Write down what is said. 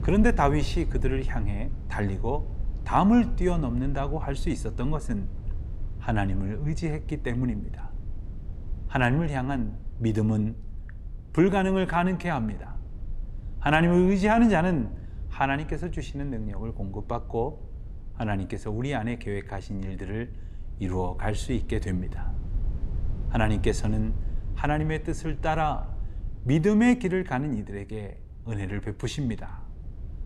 그런데 다윗이 그들을 향해 달리고 담을 뛰어넘는다고 할수 있었던 것은 하나님을 의지했기 때문입니다. 하나님을 향한 믿음은 불가능을 가능케 합니다. 하나님을 의지하는 자는 하나님께서 주시는 능력을 공급받고 하나님께서 우리 안에 계획하신 일들을 이루어 갈수 있게 됩니다. 하나님께서는 하나님의 뜻을 따라 믿음의 길을 가는 이들에게 은혜를 베푸십니다.